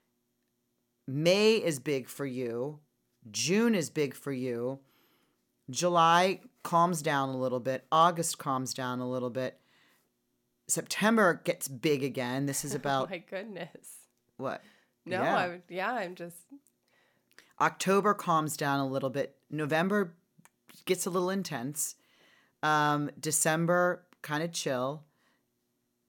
May is big for you. June is big for you. July calms down a little bit. August calms down a little bit. September gets big again. This is about. Oh my goodness. What? No, yeah, I'm, yeah, I'm just. October calms down a little bit. November gets a little intense. Um, December, kind of chill.